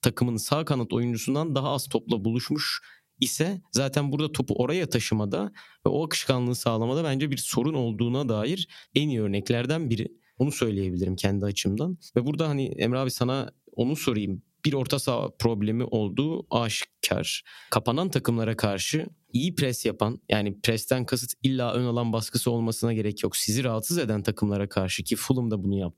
takımın sağ kanat oyuncusundan daha az topla buluşmuş ise zaten burada topu oraya taşımada ve o akışkanlığı sağlamada bence bir sorun olduğuna dair en iyi örneklerden biri. Onu söyleyebilirim kendi açımdan. Ve burada hani Emre abi sana onu sorayım. Bir orta saha problemi olduğu aşikar. Kapanan takımlara karşı iyi pres yapan, yani presten kasıt illa ön alan baskısı olmasına gerek yok. Sizi rahatsız eden takımlara karşı ki Fulham da bunu